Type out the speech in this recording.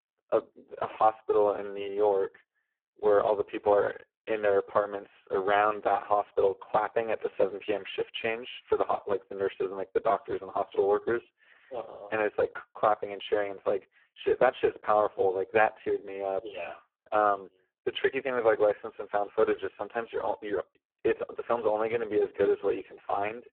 uh, a, a hospital in new york where all the people are in their apartments around that hospital, clapping at the 7 p.m. shift change for the hot like the nurses and like the doctors and the hospital workers, uh-huh. and it's like clapping and sharing. It's like shit. That shit's powerful. Like that, teared me up. Yeah. Um. Mm-hmm. The tricky thing with like licensed and found footage is sometimes your own your it's the film's only going to be as good as what you can find,